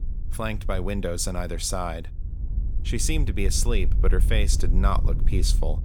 flanked by windows on either side. She seemed to be asleep, but her face did not look peaceful.